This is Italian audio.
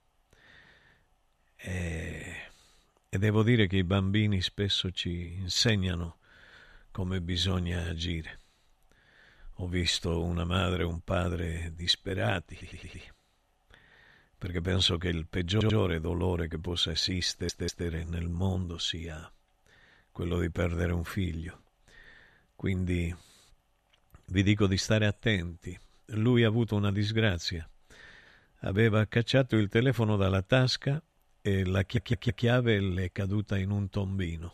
E, e devo dire che i bambini spesso ci insegnano come bisogna agire. Ho visto una madre e un padre disperati perché penso che il peggiore dolore che possa esistere nel mondo sia quello di perdere un figlio. Quindi vi dico di stare attenti, lui ha avuto una disgrazia, aveva cacciato il telefono dalla tasca e la chiave le è caduta in un tombino